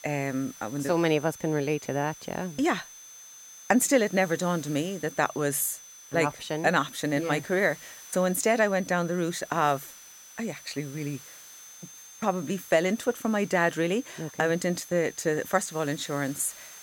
so the, many of us can relate to that, yeah. Yeah, and still it never dawned on me that that was an like option. an option in yeah. my career. So instead, I went down the route of I actually really. Probably fell into it from my dad. Really, okay. I went into the to, first of all insurance.